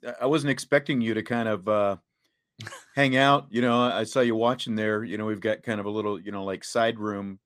I wasn't expecting you to kind of uh, hang out. You know, I saw you watching there. You know, we've got kind of a little, you know, like side room.